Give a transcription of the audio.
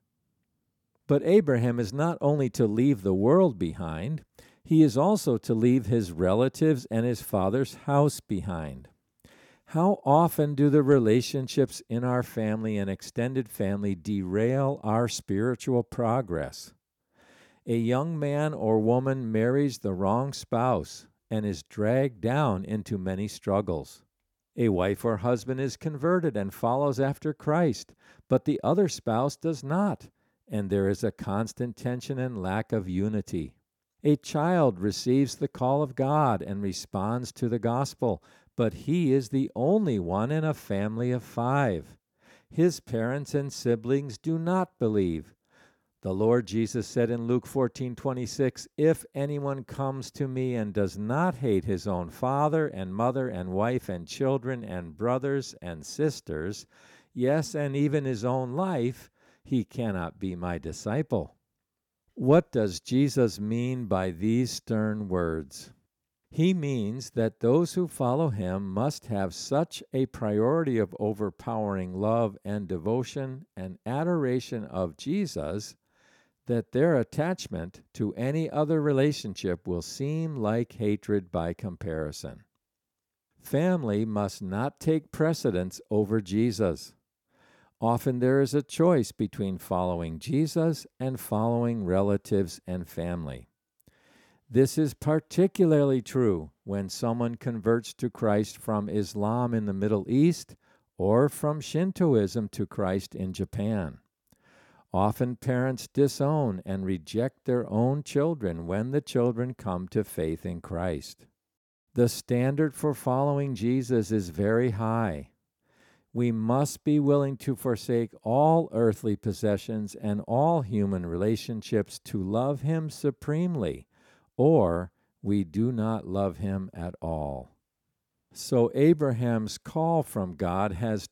But Abraham is not only to leave the world behind, he is also to leave his relatives and his father's house behind. How often do the relationships in our family and extended family derail our spiritual progress? A young man or woman marries the wrong spouse and is dragged down into many struggles. A wife or husband is converted and follows after Christ, but the other spouse does not, and there is a constant tension and lack of unity. A child receives the call of God and responds to the gospel, but he is the only one in a family of five. His parents and siblings do not believe. The Lord Jesus said in Luke 14:26, "If anyone comes to me and does not hate his own father and mother and wife and children and brothers and sisters, yes, and even his own life, he cannot be my disciple." What does Jesus mean by these stern words? He means that those who follow him must have such a priority of overpowering love and devotion and adoration of Jesus that their attachment to any other relationship will seem like hatred by comparison family must not take precedence over jesus often there is a choice between following jesus and following relatives and family this is particularly true when someone converts to christ from islam in the middle east or from shintoism to christ in japan Often parents disown and reject their own children when the children come to faith in Christ. The standard for following Jesus is very high. We must be willing to forsake all earthly possessions and all human relationships to love Him supremely, or we do not love Him at all. So, Abraham's call from God has